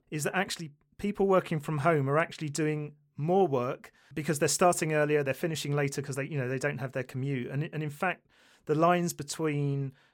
is that actually people working from home are actually doing more work because they're starting earlier, they're finishing later because they, you know, they don't have their commute. And, and in fact, the lines between